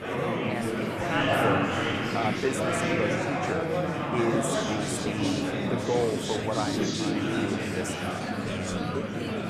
and impactful uh, business English teacher, is is the the goal for what I'm I'm doing this week in